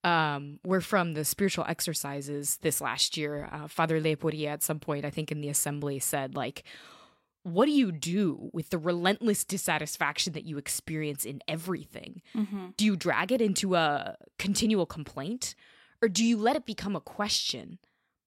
we're from the spiritual exercises this last year. Uh, Father Leopoldi, at some point, I think in the assembly said, "Like, what do you do with the relentless dissatisfaction that you experience in everything? Mm-hmm. Do you drag it into a continual complaint, or do you let it become a question,